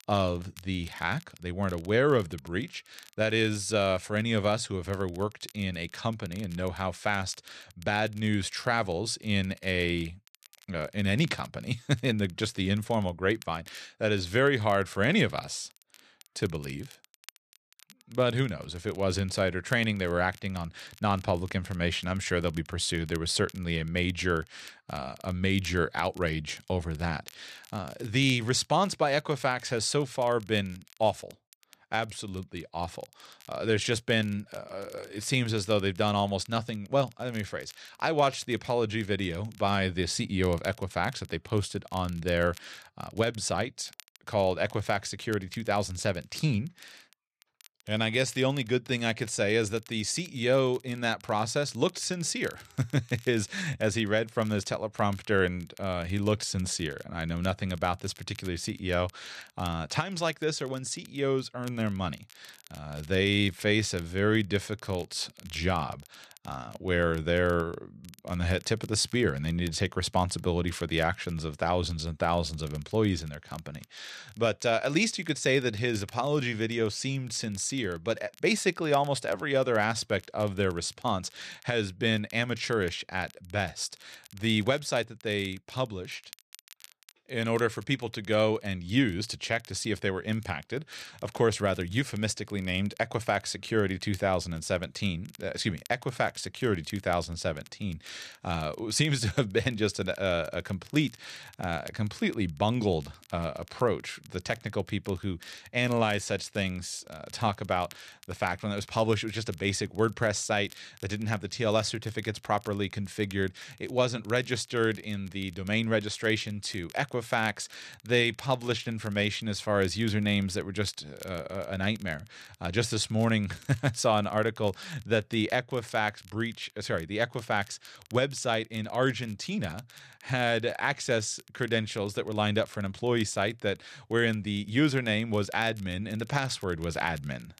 of the hack they weren't aware of the breach that is uh, for any of us who have ever worked in a company and know how fast bad news travels in a uh, in any company in the just the informal grapevine that is very hard for any of us to believe but who knows if it was insider training? They were acting on non-public information. I'm sure they'll be pursued. There was certainly a major, uh, a major outrage over that. Uh, the response by Equifax has so far been awful, absolutely awful. Uh, there's just been. Uh, it seems as though they've done almost nothing. Well, let me rephrase. I watched the apology video by the CEO of Equifax that they posted on their uh, website called Equifax Security 2017. And I guess the only good thing I could say is that the CEO in that process looked sincere His, as he read from this teleprompter, and uh, he looked sincere. And I know nothing about this particular CEO. Uh, times like this are when CEOs earn their money, uh, they face a very difficult job. Uh, where they're on the tip of the spear and they need to take responsibility for the actions of thousands and thousands of employees in their company. But uh, at least you could say that his apology video seemed sincere, but basically, almost every other aspect of their response has been amateurish at best. The website that they published in order for people to go and use, to check to see if they were impacted. Of course, rather euphemistically named Equifax Security 2017, excuse me, Equifax Security 2017 uh, seems to have been just an, a, a complete, uh, completely bungled uh, approach. The technical people who analyze such things uh, talk about the fact when it was published, it was just a basic WordPress site that didn't have the TLS certificates properly configured. It wasn't registered in the domain registration to Equifax. Equifax, they published information as far as usernames that were just a, a nightmare. Uh, just this morning, I saw an article that the Equifax breach – sorry, the Equifax website in Argentina had access credentials that were lined up for an employee site that wherein the username was admin and the password was admin,